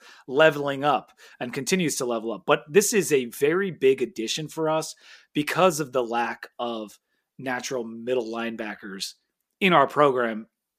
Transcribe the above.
leveling up and continues to level up. But this is a very big addition for us because of the lack of natural middle linebackers in our program.